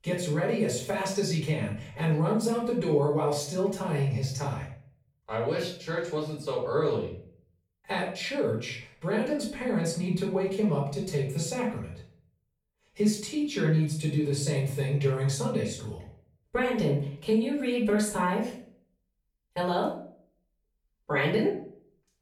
gets ready as fast as he can, and runs out the door while still tying his tie. I wish church wasn't so early. At church, Brandon's parents need to wake him up to take the sacrament. His teacher needs to do the same thing during Sunday school. Brandon, can you read verse 5? Hello? Brandon?